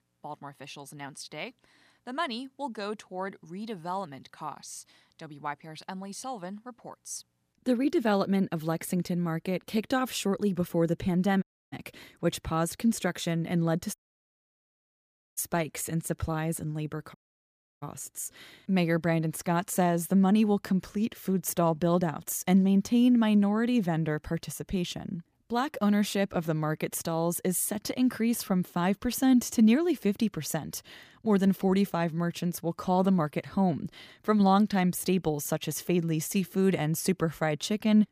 Baltimore officials announced today. The money will go toward redevelopment costs, WYPR's Emily Sullivan reports. The redevelopment of Lexington Market kicked off shortly before the pandemic, which paused construction and led to spikes in supplies and labor costs. Mayor Brandon Scott says the money will complete food stall buildouts and maintain minority vendor participation. Black ownership of the market stalls is set to increase from 5% to nearly 50%. More than 45 merchants will call the market home, from longtime staples such as Fadley Seafood and Super Fried Chicken